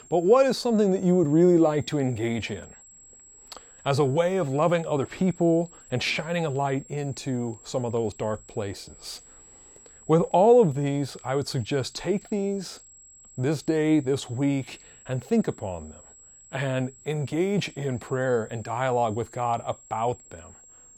but what is something that you would really like to engage in? as a way of loving other people and shining a light into some of those dark places. With all of these, I would suggest take these this day, this week and think upon them and engage in prayer and dialogue with God about them